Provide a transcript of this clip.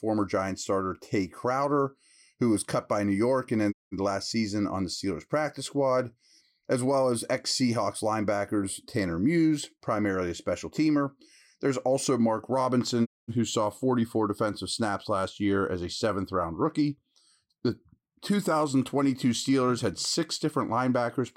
Giants starter Tay Crowder, who was cut by New York and ended the last season on the Steelers practice squad, as well as ex-Seahawks linebackers Tanner Muse, primarily a special teamer, there's also Mark Robinson, who saw 44 defensive snaps last year as a seventh-round rookie. The 2022 Steelers had six different linebackers